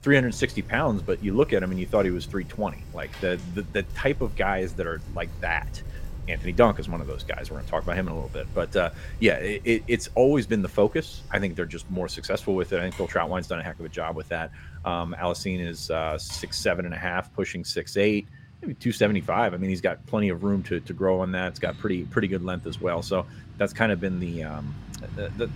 360 pounds, but you look at him and you thought he was 320. Like the, the the type of guys that are like that. Anthony Dunk is one of those guys. We're gonna talk about him in a little bit, but uh, yeah, it, it, it's always been the focus. I think they're just more successful with it. I think Phil Troutwine's done a heck of a job with that. Um Aliseen is uh, six seven and a half, pushing six eight. Maybe 275. I mean, he's got plenty of room to to grow on that. It's got pretty pretty good length as well. So that's kind of been the